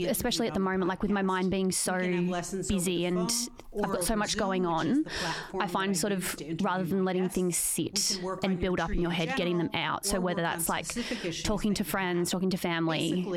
especially at the moment like with my mind being so busy and i've got so much going on i find sort of Rather than letting things sit and build up in your head, getting them out. So, whether that's like talking to friends, talking to family,